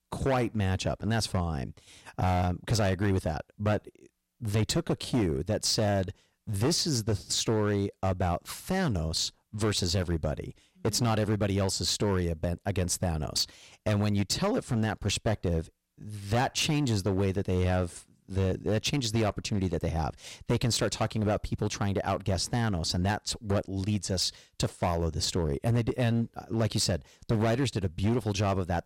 quite match up and that's fine um cuz i agree with that but they took a cue that said this is the story about Thanos versus everybody it's not everybody else's story against Thanos and when you tell it from that perspective That changes the way that they have the that changes the opportunity that they have. They can start talking about people trying to outguess Thanos, and that's what leads us to follow the story. And they and like you said, the writers did a beautiful job of that.